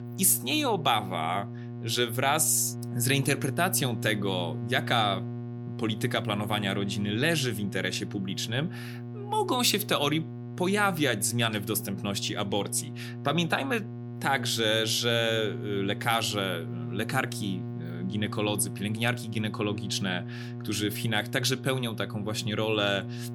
istnieje obawa, że wraz z reinterpretacją tego, jaka polityka planowania rodziny leży w interesie publicznym, mogą się w teorii, pojawiać zmiany w dostępności aborcji. Pamiętajmy także, że lekarze, lekarki, ginekolodzy, pielęgniarki ginekologiczne, którzy w Chinach także pełnią taką właśnie rolę